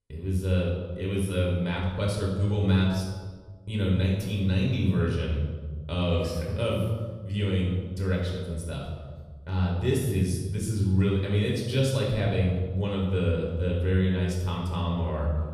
it was a it was a map quest or google maps you know 1990 version of exactly. of viewing directions and stuff uh, this is this is really. I mean, it's just like having one of the the very nice TomTom Tom or